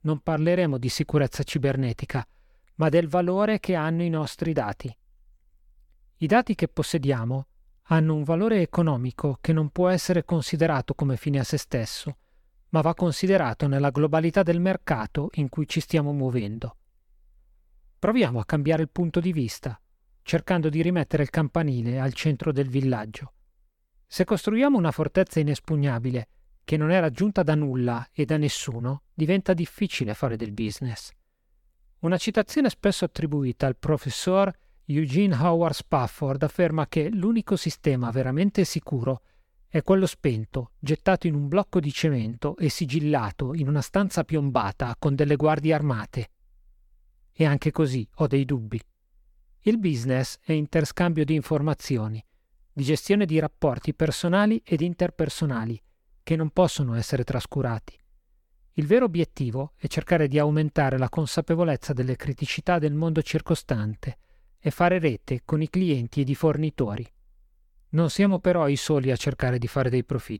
non parleremo di sicurezza cibernetica, ma del valore che hanno i nostri dati. I dati che possediamo hanno un valore economico che non può essere considerato come fine a se stesso, ma va considerato nella globalità del mercato in cui ci stiamo muovendo. Proviamo a cambiare il punto di vista cercando di rimettere il campanile al centro del villaggio. Se costruiamo una fortezza inespugnabile, che non è raggiunta da nulla e da nessuno, diventa difficile fare del business. Una citazione spesso attribuita al professor Eugene Howard Spafford afferma che l'unico sistema veramente sicuro è quello spento, gettato in un blocco di cemento e sigillato in una stanza piombata con delle guardie armate. E anche così ho dei dubbi. Il business è interscambio di informazioni, di gestione di rapporti personali ed interpersonali, che non possono essere trascurati. Il vero obiettivo è cercare di aumentare la consapevolezza delle criticità del mondo circostante e fare rete con i clienti ed i fornitori. Non siamo però i soli a cercare di fare dei